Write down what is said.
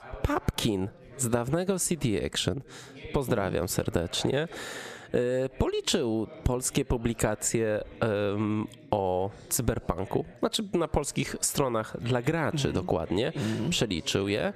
Papkin z dawnego CD Action, pozdrawiam no. serdecznie, y, policzył polskie publikacje y, o cyberpunku, znaczy na polskich stronach dla graczy no. dokładnie, no. przeliczył je,